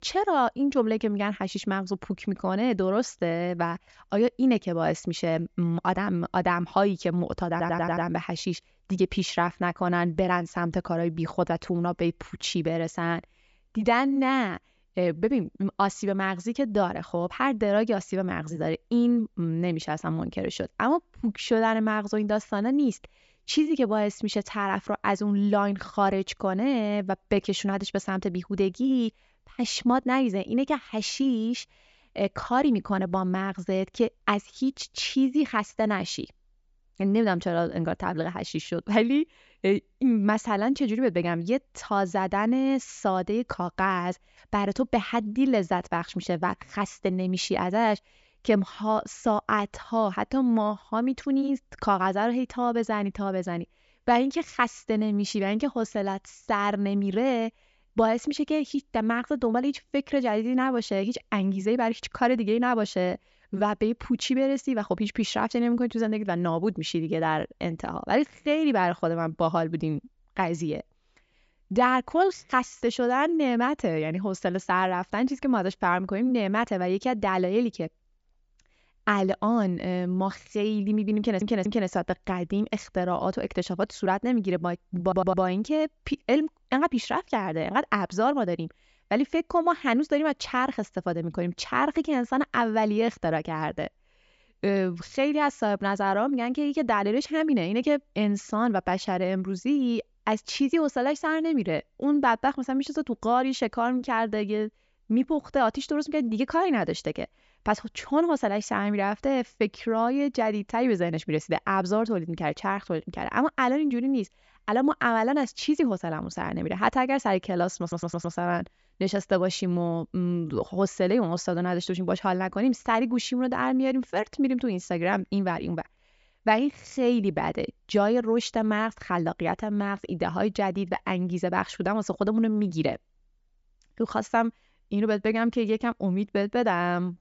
چرا این جمله که میگن هشیش مغز پوک میکنه درسته و آیا اینه که باعث میشه آدم, آدم هایی که معتادن به هشیش دیگه پیشرفت نکنن برن سمت کارهای بیخود و تو به پوچی برسن دیدن نه ببین آسیب مغزی که داره خب هر دراگ آسیب مغزی داره این نمیشه اصلا منکر شد اما پوک شدن مغز و این داستانا نیست چیزی که باعث میشه طرف رو از اون لاین خارج کنه و بکشوندش به سمت بیهودگی پشمات نریزه اینه که هشیش کاری میکنه با مغزت که از هیچ چیزی خسته نشی نمیدونم چرا انگار تبلیغ هشیش شد ولی مثلا چجوری بهت بگم یه تا زدن ساده کاغذ برای تو به حدی لذت بخش میشه و خسته نمیشی ازش که ساعت ها حتی ماه ها میتونی کاغذ رو هی تا بزنی تا بزنی و اینکه خسته نمیشی و اینکه حوصلت سر نمیره باعث میشه که هیچ در مغز دنبال هیچ فکر جدیدی نباشه هیچ انگیزه برای هیچ کار دیگه نباشه و به پوچی برسی و خب هیچ پیشرفتی نمیکنی تو زندگی و نابود میشی دیگه در انتها ولی خیلی برای خود من باحال بود این قضیه در کل خسته شدن نعمته یعنی حوصله سر رفتن چیزی که ما داشت فرام کنیم نعمته و یکی از دلایلی که الان ما خیلی میبینیم که نسبت به قدیم اختراعات و اکتشافات صورت نمیگیره با, با اینکه علم انقدر پیشرفت کرده انقدر ابزار ما داریم ولی فکر ما هنوز داریم از چرخ استفاده میکنیم چرخی که انسان اولیه اختراع کرده خیلی از صاحب نظرها میگن که یکی دلیلش همینه اینه که انسان و بشر امروزی از چیزی حوصلش سر نمیره اون بدبخت مثلا میشه تو قاری شکار میکرده میپخته آتیش درست میکرد دیگه, دیگه کاری نداشته که پس چون حوصلش سر می رفته فکرای جدیدتری به ذهنش می ابزار تولید میکرد چرخ تولید می اما الان اینجوری نیست الان ما اولا از چیزی حوصلم سر نمیره حتی اگر سر کلاس مثلا نشسته باشیم و حوصله اون استاد نداشته باشیم باش حال نکنیم سری گوشیمونو رو در میاریم فرت میریم تو اینستاگرام این ور این ور. و این خیلی بده جای رشد مغز خلاقیت مغز ایده های جدید و انگیزه بخش, بخش واسه خودمون تو خواستم اینو بهت بگم که یکم امید بهت بدم